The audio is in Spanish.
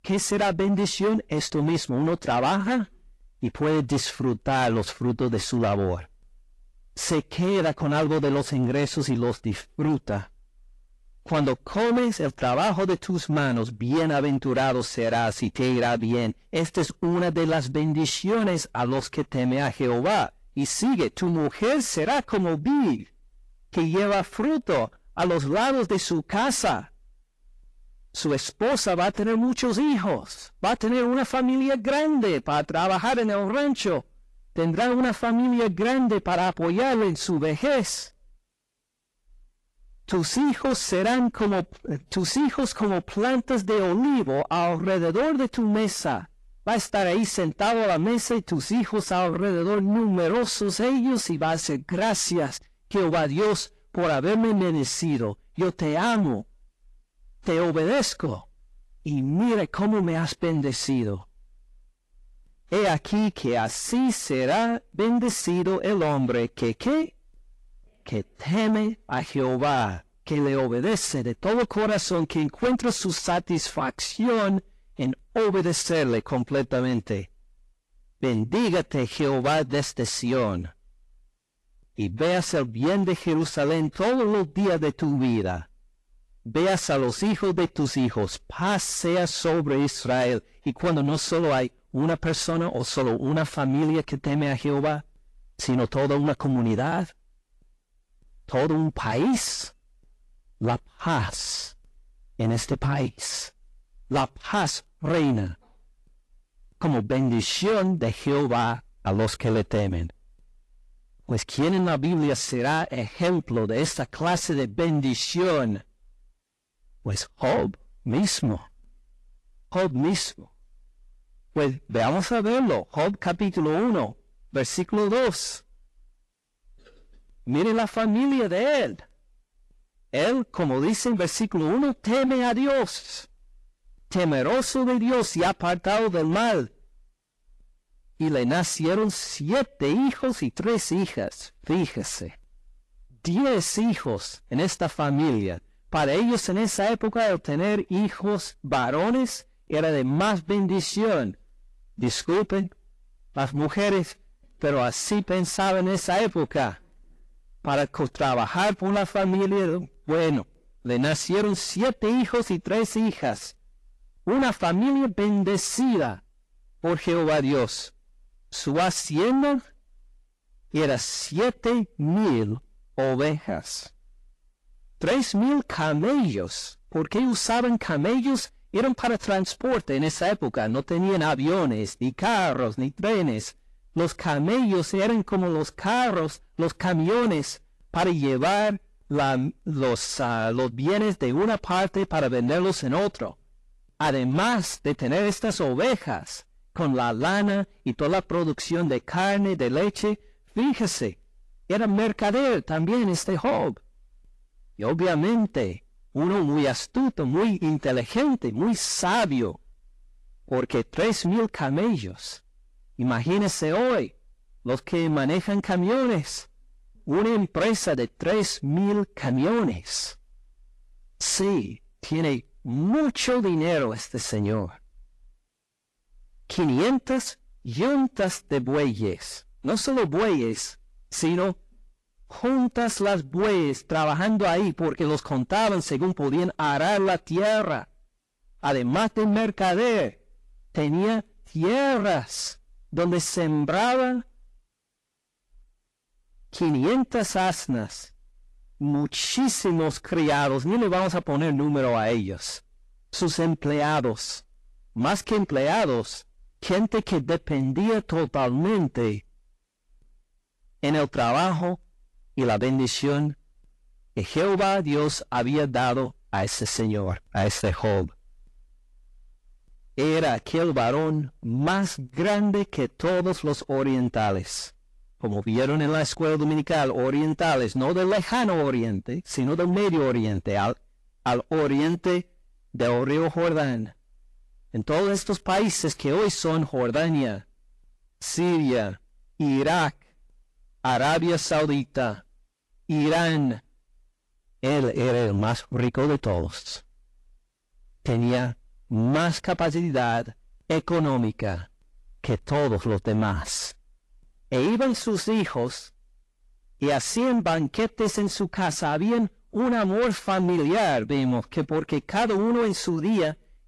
¿Qué será bendición? Esto mismo, uno trabaja y puede disfrutar los frutos de su labor. Se queda con algo de los ingresos y los disfruta. Cuando comes el trabajo de tus manos, bienaventurado serás y te irá bien. Esta es una de las bendiciones a los que teme a Jehová. Y sigue: tu mujer será como vid, que lleva fruto a los lados de su casa. Su esposa va a tener muchos hijos, va a tener una familia grande para trabajar en el rancho, tendrá una familia grande para apoyarle en su vejez. Tus hijos serán como, tus hijos como plantas de olivo alrededor de tu mesa. Va a estar ahí sentado a la mesa y tus hijos alrededor, numerosos ellos, y va a decir gracias, Jehová oh, Dios, por haberme bendecido. Yo te amo. Te obedezco. Y mire cómo me has bendecido. He aquí que así será bendecido el hombre que que que teme a Jehová, que le obedece de todo corazón, que encuentra su satisfacción en obedecerle completamente. Bendígate Jehová desde Sión. Y veas el bien de Jerusalén todos los días de tu vida. Veas a los hijos de tus hijos, paz sea sobre Israel, y cuando no solo hay una persona o solo una familia que teme a Jehová, sino toda una comunidad todo un país, la paz en este país, la paz reina como bendición de Jehová a los que le temen. Pues ¿quién en la Biblia será ejemplo de esta clase de bendición? Pues Job mismo, Job mismo. Pues veamos a verlo, Job capítulo 1, versículo 2. Mire la familia de él. Él, como dice en versículo 1, teme a Dios. Temeroso de Dios y apartado del mal. Y le nacieron siete hijos y tres hijas. Fíjese, diez hijos en esta familia. Para ellos en esa época el tener hijos varones era de más bendición. Disculpen, las mujeres, pero así pensaba en esa época. Para co- trabajar por la familia, bueno, le nacieron siete hijos y tres hijas. Una familia bendecida por Jehová Dios. Su hacienda era siete mil ovejas. Tres mil camellos. ¿Por qué usaban camellos? Eran para transporte en esa época. No tenían aviones, ni carros, ni trenes. Los camellos eran como los carros, los camiones para llevar la, los, uh, los bienes de una parte para venderlos en otro. Además de tener estas ovejas con la lana y toda la producción de carne de leche, fíjese, era mercader también este job. Y obviamente, uno muy astuto, muy inteligente, muy sabio, porque tres mil camellos. Imagínense hoy los que manejan camiones, una empresa de tres mil camiones. Sí, tiene mucho dinero este señor. 500 yuntas de bueyes, no solo bueyes, sino juntas las bueyes trabajando ahí, porque los contaban según podían arar la tierra. Además de mercader, tenía tierras donde sembraba 500 asnas, muchísimos criados, ni le vamos a poner número a ellos, sus empleados, más que empleados, gente que dependía totalmente en el trabajo y la bendición que Jehová Dios había dado a ese señor, a este joven. Era aquel varón más grande que todos los orientales. Como vieron en la escuela dominical, orientales no del lejano oriente, sino del medio oriente, al, al oriente del río Jordán. En todos estos países que hoy son Jordania, Siria, Irak, Arabia Saudita, Irán, él era el más rico de todos. Tenía... Más capacidad económica que todos los demás. E iban sus hijos y hacían banquetes en su casa. Habían un amor familiar, vemos que porque cada uno en su día